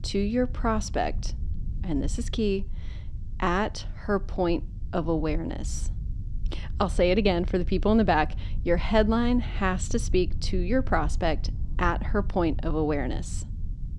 to your prospect and this is key at her point of awareness. I'll say it again for the people in the back your headline has to speak to your prospect at her point of awareness.